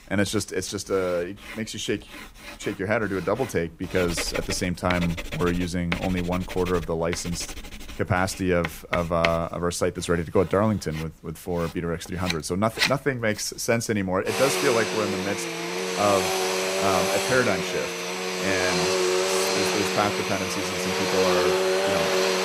and it's just it's just a it makes you shake shake your head or do a double take because at the same time, we're using only one quarter of the licensed. Capacity of of uh, of our site that's ready to go at Darlington with with four BDRX three hundred. So nothing nothing makes sense anymore. It does feel like we're in the midst of um, a paradigm shift, and there's there's path dependencies, and some people are you know